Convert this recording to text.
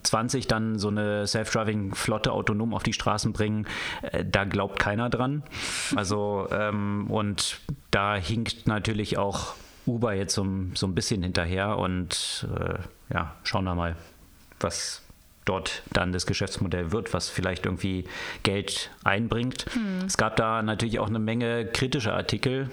dann so eine Self-Driving-Flotte autonom auf die Straßen bringen. Äh, da glaubt keiner dran. Also, ähm, und da hinkt natürlich auch Uber jetzt so, so ein bisschen hinterher. Und äh, ja, schauen wir mal, was dort dann das Geschäftsmodell wird, was vielleicht irgendwie Geld einbringt. Hm. Es gab da natürlich auch eine Menge kritischer Artikel